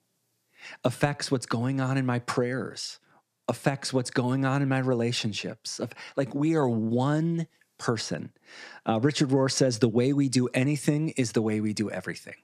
affects what's going on in my prayers, affects what's going on in my relationships. Like we are one person. Uh, Richard Rohr says, The way we do anything is the way we do everything.